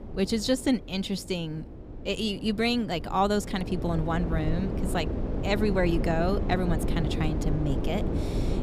which is just an interesting it, you, you bring like all those kind of people in one room cuz like everywhere you go everyone's kind of trying to make it